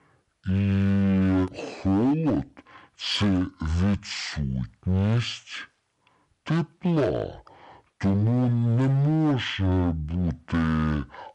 І холод це відсутність тепла. Тому не може бути